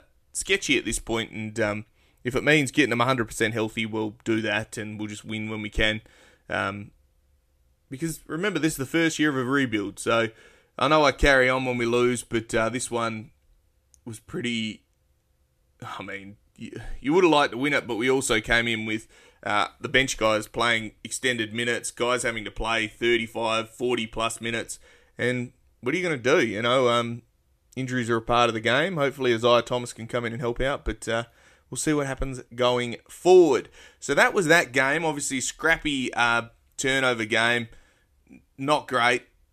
sketchy at this point. And um, if it means getting them 100% healthy, we'll do that and we'll just win when we can. Um, because remember, this is the first year of a rebuild. So I know I carry on when we lose. But uh, this one was pretty. I mean, you, you would have liked to win it, but we also came in with. Uh, the bench guys playing extended minutes guys having to play 35 40 plus minutes and what are you gonna do you know um injuries are a part of the game hopefully Isaiah Thomas can come in and help out but uh, we'll see what happens going forward so that was that game obviously scrappy uh turnover game not great